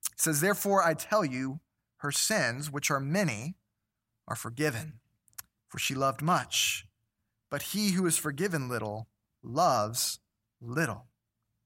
says therefore i tell you her sins which are many are forgiven for she loved much but he who is forgiven little loves little